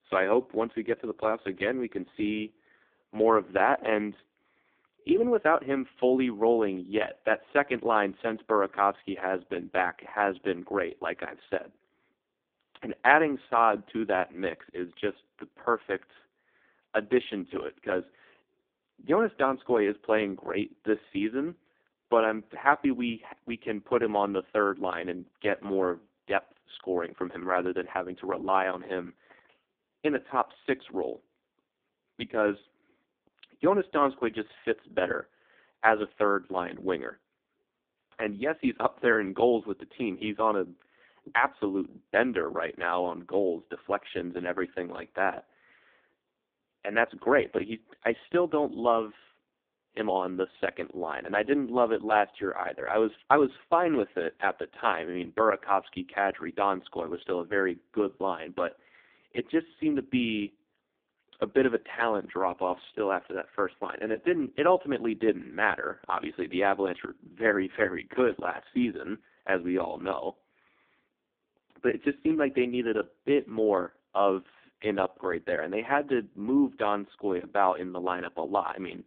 so i hope once we get to the playoffs again we can see more of that and even without him fully rolling yet, that second line since Burakovsky has been back has been great, like I've said. And adding Saad to that mix is just the perfect addition to it because Jonas Donskoy is playing great this season. But I'm happy we we can put him on the third line and get more depth scoring from him rather than having to rely on him in a top six role, because. Jonas Donskoy just fits better as a third-line winger, and yes, he's up there in goals with the team. He's on an absolute bender right now on goals, deflections, and everything like that, and that's great. But he's—I still don't love him on the second line, and I didn't love it last year either. I was—I was fine with it at the time. I mean, Burakovsky, Kadri, Donskoy was still a very good line, but it just seemed to be a bit of a talent drop off still after that first line and it didn't it ultimately didn't matter obviously the avalanche were very very good last season as we all know but it just seemed like they needed a bit more of an upgrade there and they had to move donskoy about in the lineup a lot i mean